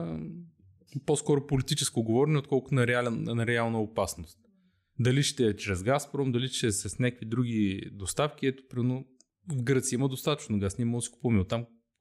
по-скоро политическо говорене, отколко на, реален, на реална опасност. Дали ще е чрез Газпром, дали ще е с някакви други доставки. Ето, прино, в Гръция има достатъчно газ. Ние можем да си купуваме от там